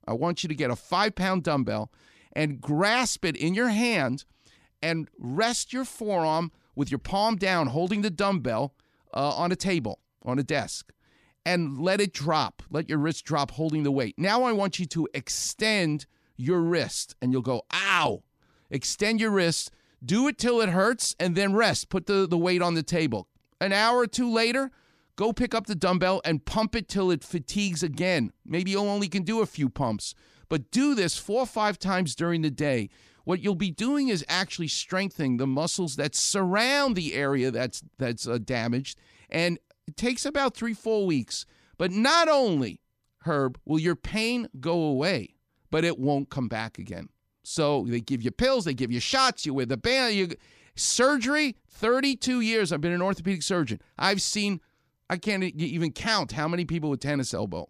I want you to get a five pound dumbbell and grasp it in your hand and rest your forearm with your palm down holding the dumbbell uh, on a table, on a desk and let it drop let your wrist drop holding the weight now i want you to extend your wrist and you'll go ow extend your wrist do it till it hurts and then rest put the, the weight on the table an hour or two later go pick up the dumbbell and pump it till it fatigues again maybe you only can do a few pumps but do this four or five times during the day what you'll be doing is actually strengthening the muscles that surround the area that's that's uh, damaged and it takes about three, four weeks. But not only, Herb, will your pain go away, but it won't come back again. So they give you pills, they give you shots, you wear the band. You... Surgery, 32 years. I've been an orthopedic surgeon. I've seen, I can't even count how many people with tennis elbow.